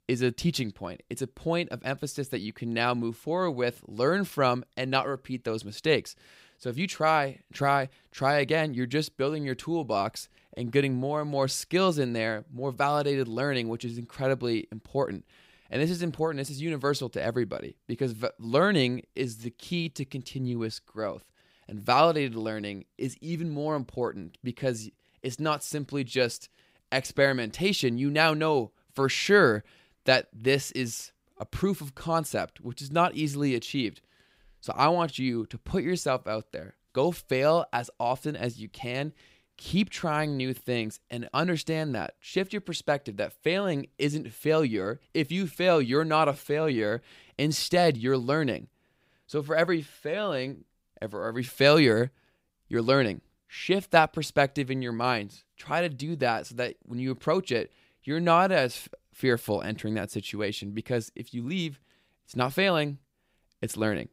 Is a teaching point. It's a point of emphasis that you can now move forward with, learn from, and not repeat those mistakes. So if you try, try, try again, you're just building your toolbox and getting more and more skills in there, more validated learning, which is incredibly important. And this is important, this is universal to everybody because learning is the key to continuous growth. And validated learning is even more important because it's not simply just experimentation. You now know for sure. That this is a proof of concept, which is not easily achieved. So, I want you to put yourself out there. Go fail as often as you can. Keep trying new things and understand that. Shift your perspective that failing isn't failure. If you fail, you're not a failure. Instead, you're learning. So, for every failing, for every failure, you're learning. Shift that perspective in your mind. Try to do that so that when you approach it, you're not as fearful entering that situation because if you leave it's not failing it's learning